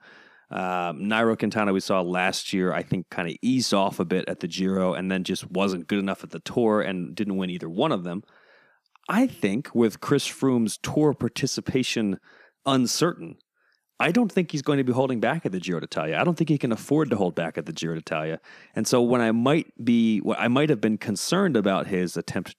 Um, Nairo Quintana, we saw last year, I think, kind of eased off a bit at the Giro, and then just wasn't good enough at the Tour, and didn't win either one of them. I think with Chris Froome's Tour participation uncertain. I don't think he's going to be holding back at the Giro d'Italia. I don't think he can afford to hold back at the Giro d'Italia. And so when I might be I might have been concerned about his attempt